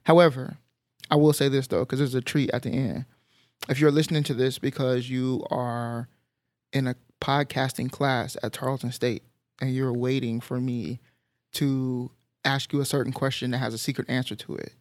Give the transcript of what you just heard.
However, I will say this though, because there's a treat at the end. If you're listening to this because you are in a podcasting class at Tarleton State. And you're waiting for me to ask you a certain question that has a secret answer to it.